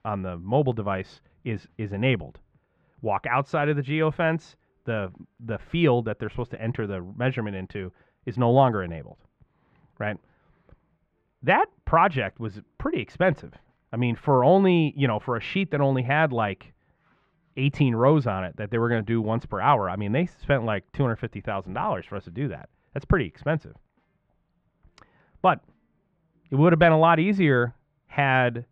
on the mobile device is is enabled. Walk outside of the geo fence, the the field that they're supposed to enter the measurement into is no longer enabled. Right? That project was pretty expensive. I mean, for only, you know, for a sheet that only had like 18 rows on it that they were going to do once per hour. I mean, they spent like $250,000 for us to do that. That's pretty expensive. But it would have been a lot easier had